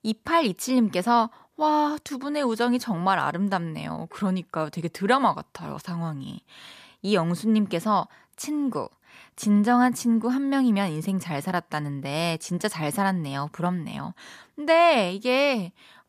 2827님께서, 와, 두 분의 우정이 정말 아름답네요. 그러니까 되게 드라마 같아요, 상황이. 이영수님께서, 친구. 진정한 친구 한 명이면 인생 잘 살았다는데, 진짜 잘 살았네요. 부럽네요. 근데 이게,